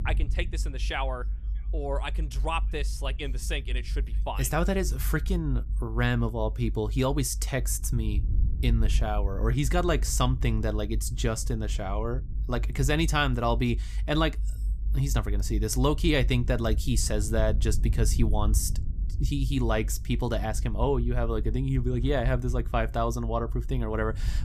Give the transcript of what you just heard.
i can take this in the shower or i can drop this like in the sink and it should be fine is that what that is freaking ram of all people he always texts me in the shower or he's got like something that like it's just in the shower like because anytime that i'll be and like he's never going to see this loki i think that like he says that just because he wants t- he, he likes people to ask him oh you have like i think he'd be like yeah i have this like 5000 waterproof thing or whatever